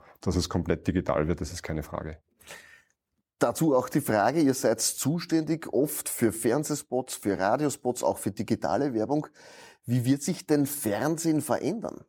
dass es komplett digital wird. Das ist keine Frage. Dazu auch die Frage, ihr seid zuständig oft für Fernsehspots, für Radiospots, auch für digitale Werbung. Wie wird sich denn Fernsehen verändern,